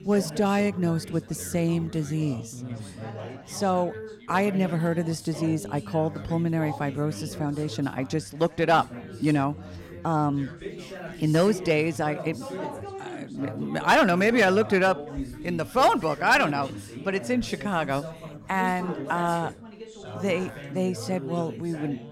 was diagnosed with the same disease. Mm. So I had never heard of this disease. I called the Pulmonary Fibrosis Foundation. I just looked it up. You know, um, in those days, I, it, I I don't know. Maybe I looked it up in the phone book. I don't know. but it's in Chicago and uh, they they said well we would